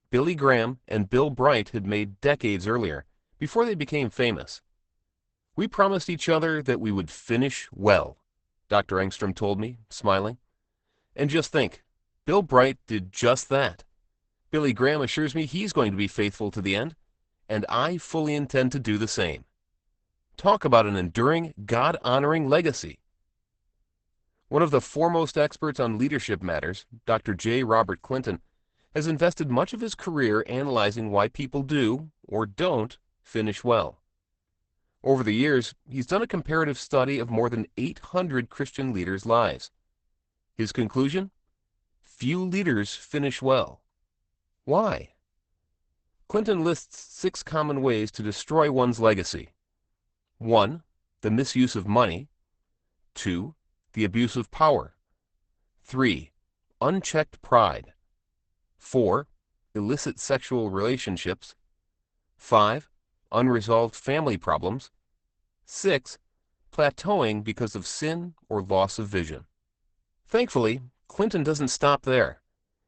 Billy Graham, and Bill Bright had made decades earlier, before they became famous. "We promised each other that we would finish well," dr Engstrom told me, smiling. "And just think, Bill Bright did just that. Billy Graham assures me he's going to be faithful to the end, and I fully intend to do the same." Talk about an enduring, God honoring legacy. One of the foremost experts on leadership matters, Dr. J. Robert Clinton, has invested much of his career analyzing why people do, or don't, finish well. Over the years, he's done a comparative study of more than 800 Christian leaders' lives. His conclusion? Few leaders finish well. Why? Clinton lists six common ways to destroy one's legacy. 1. The misuse of money. 2. The abuse of power. 3. Unchecked pride. 4. Illicit sexual relationships. 5. Unresolved family problems. 6. Plateauing because of sin or loss of vision. Thankfully, Clinton doesn't stop there.